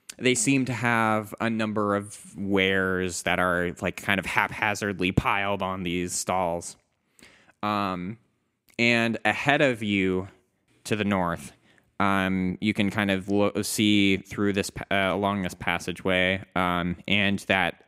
they seem to have a number of wares that are like kind of haphazardly piled on these stalls. Um, and ahead of you, to the north. Um, you can kind of lo- see through this uh, along this passageway, um, and that